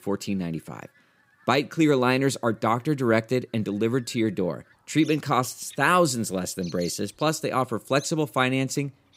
Byte clear liners are doctor-directed and delivered to your door. Treatment costs thousands less than braces, plus they offer flexible financing,